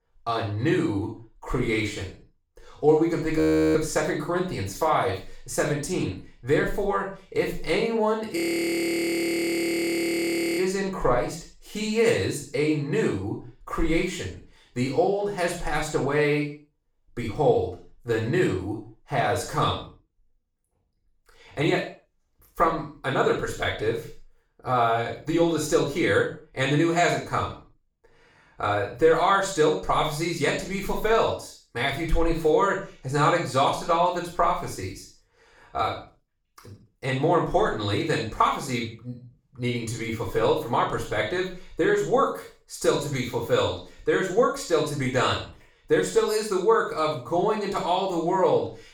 a new creation. Or we can think of Second Corinthians five seventeen. Therefore, if anyone is in Christ, he is a new creation. The old has passed away. Behold, the new has come. And yet, from another perspective, uh, the old is still here. And the new hasn't come. Uh, there are still prophecies yet to be fulfilled. Matthew 24 has not exhausted all of its prophecies. Uh, and more importantly, than prophecy needing to be fulfilled from our perspective, there is work still to be fulfilled. There is work still to be done. There still is the work of going into all the world